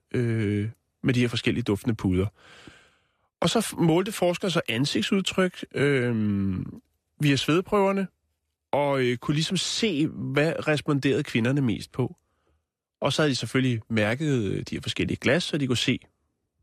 øh, med de her forskellige duftende puder. Og så f- målte forskere så ansigtsudtryk øh, via svedeprøverne, og øh, kunne ligesom se, hvad responderede kvinderne mest på. Og så havde de selvfølgelig mærket de her forskellige glas, så de kunne se,